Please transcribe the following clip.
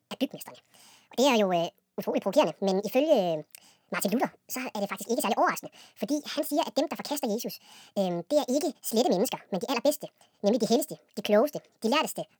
er bygmesterne. Og det er jo utroligt provokerende, men ifølge Martin Luther så er det faktisk ikke særlig overraskende. Fordi han siger, at dem, der forkaster Jesus, øh, det er ikke slette mennesker, men de allerbedste, nemlig de helligste, de klogeste, de lærteste,